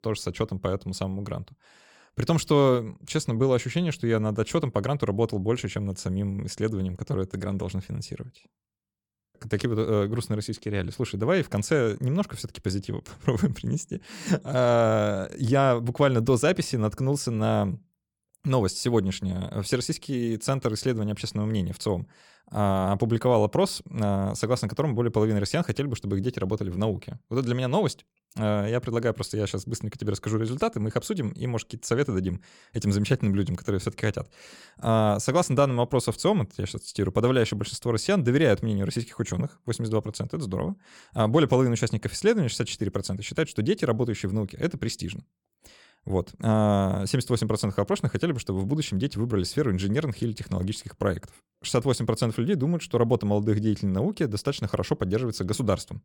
тоже с отчетом по этому самому гранту. При том, что, честно, было ощущение, что я над отчетом по гранту работал больше, чем над самим исследованием, которое этот грант должен финансировать. Такие вот э, грустные российские реалии. Слушай, давай в конце немножко все-таки позитива попробуем принести. Я буквально до записи наткнулся на новость сегодняшняя. Всероссийский центр исследования общественного мнения в ЦОМ опубликовал опрос, согласно которому более половины россиян хотели бы, чтобы их дети работали в науке. Вот это для меня новость. Я предлагаю просто, я сейчас быстренько тебе расскажу результаты, мы их обсудим и, может, какие-то советы дадим этим замечательным людям, которые все-таки хотят. Согласно данным опроса в я сейчас цитирую, подавляющее большинство россиян доверяют мнению российских ученых, 82%, это здорово. Более половины участников исследования, 64%, считают, что дети, работающие в науке, это престижно. Вот. 78% опрошенных хотели бы, чтобы в будущем дети выбрали сферу инженерных или технологических проектов. 68% людей думают, что работа молодых деятелей науки достаточно хорошо поддерживается государством.